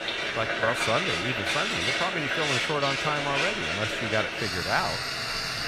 like well sunday even sunday you're probably feeling short on time already unless you got it figured out